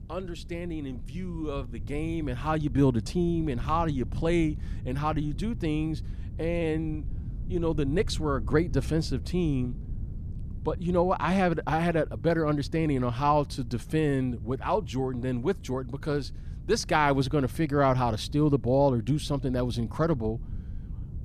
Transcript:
understanding and view of the game and how you build a team and how do you play and how do you do things and you know the Knicks were a great defensive team but you know what I had I had a better understanding on how to defend without Jordan than with Jordan because this guy was going to figure out how to steal the ball or do something that was incredible